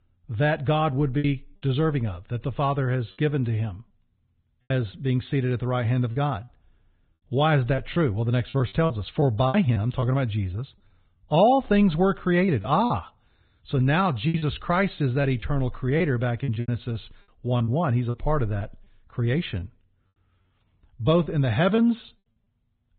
that God would be deserving of, that the Father has given to him as being seated at the right hand of God. Why is that true? Well, the next verse tells us, for by him, talking about Jesus, all things were created. Ah, so now Jesus Christ is that eternal creator back in Genesis. One, one, he's a part of that creation. both in the heavens